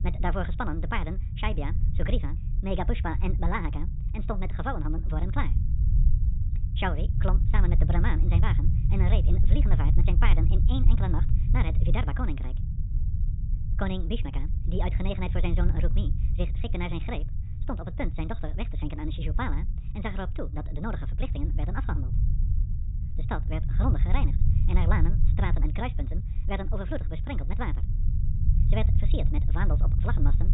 met daarvoor gespannen de paarden Shaibia, Sugriva, Megapushpa en Balahaka en stond met gevouwen handen voor hem klaar. Showri klom samen met de Brahmaan in zijn wagen en reed in vliegende vaart met zijn paarden in één enkele nacht naar het Vidarbha-koninkrijk. Koning Bishmaka, die uit genegenheid voor zijn zoon Rukmi zich schikte naar zijn greep, stond op het punt zijn dochter weg te schenken aan Shijupala en zag erop toe dat de nodige verplichtingen werden afgehandeld. De stad werd grondig gereinigd en haar lanen, straten en kruispunten werden overvloedig besprenkeld met water. Ze werd versierd met vaandels op vlaggenmasten